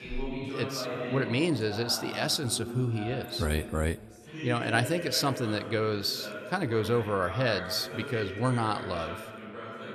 it's what it means is it's the essence of who he is right right you know and i think it's something that goes kind of goes over our heads because we're not love